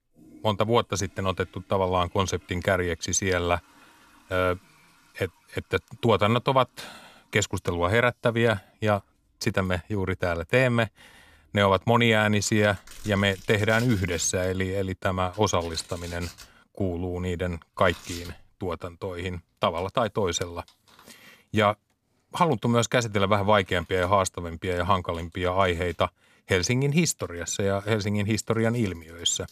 monta vuotta sitten otettu tavallaan konseptin kärjeksi siellä, että tuotannot ovat keskustelua herättäviä ja sitä me juuri täällä teemme. Ne ovat moniäänisiä, ja me tehdään yhdessä, eli, eli tämä osallistaminen kuuluu niiden kaikkiin tuotantoihin tavalla tai toisella. Ja haluttu myös käsitellä vähän vaikeampia ja haastavimpia ja hankalimpia aiheita Helsingin historiassa ja Helsingin historian ilmiöissä.